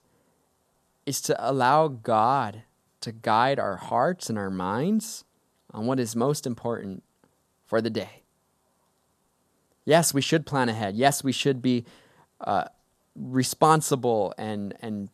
is to allow God to guide our hearts and our minds. On what is most important for the day. Yes, we should plan ahead. Yes, we should be uh, responsible and, and